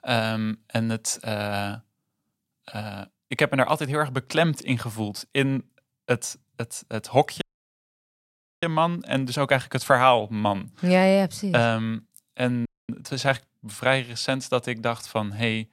Um, en het, uh, uh, Ik heb me daar altijd heel erg beklemd in gevoeld In het, het, het hokje man En dus ook eigenlijk het verhaal man Ja ja precies um, En het is eigenlijk vrij recent dat ik dacht Van hey